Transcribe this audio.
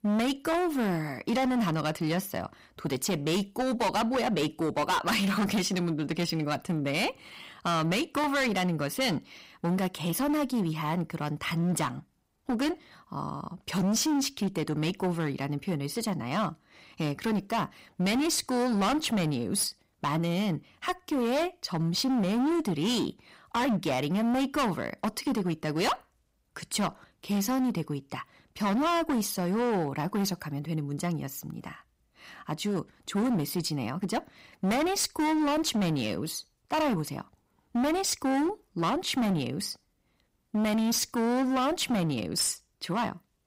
makeover. 이라는 단어가 들렸어요. 도대체 makeover가 뭐야? makeover가. 막 이러고 계시는 분들도 계시는 것 같은데. 어, makeover이라는 것은 뭔가 개선하기 위한 그런 단장 혹은 어, 변신시킬 때도 makeover이라는 표현을 쓰잖아요. 예, 네, 그러니까 many school lunch menus. 많은 학교의 점심 메뉴들이 Are getting a makeover 어떻게 되고 있다고요? 그쵸. 개선이 되고 있다. 변화하고 있어요. 라고 해석하면 되는 문장이었습니다. 아주 좋은 메시지네요. 그죠? Many school lunch menus 따라해보세요. Many school lunch menus Many school lunch menus 좋아요.